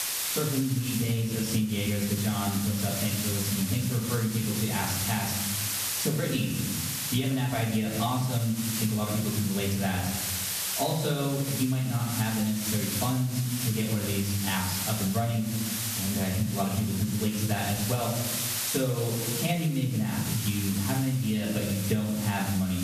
surfing the bays of San Diego. So, John, what's up? Thanks for listening. And thanks for referring people to Ask Pat. So, Brittany, you have an app idea. Awesome. I think a lot of people can relate to that. Also, you might not have the necessary funds to get one of these apps up and running. And I think a lot of people can relate to that as well. So, can you make an app if you have an idea but you don't have the money